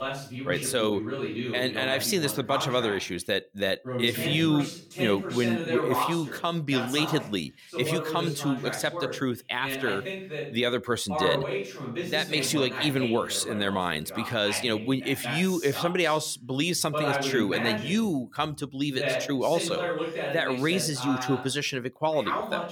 right? Yeah. So, and and I've seen this with a bunch of other issues that that if you you know when if you come belatedly, if you come to accept the truth after the other person did that makes you like even worse in their minds because you know if you if somebody else believes something is true and then you come to believe it's true also that raises you to a position of equality with them